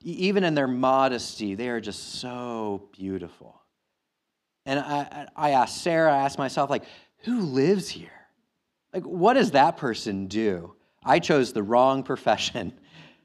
even in their modesty, they are just so beautiful. And I, I asked Sarah, I asked myself, like, who lives here? Like, what does that person do? I chose the wrong profession.